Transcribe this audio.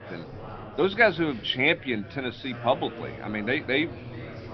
and those guys who have championed Tennessee publicly. I mean, they they've